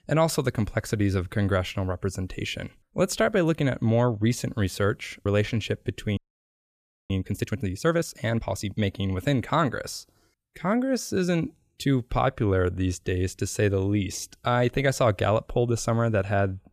and also the complexities of congressional representation let's start by looking at more recent research relationship between constituency service and policy making within congress congress isn't too popular these days to say the least i think i saw a gallup poll this summer that had